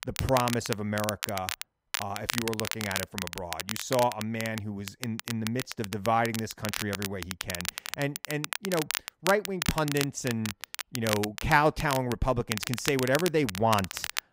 the promise of america uh, if you were looking at it from abroad you saw a man who was in, in the midst of dividing this country every way he can and and you know right wing pundits and you know kowtowing republicans can say whatever they want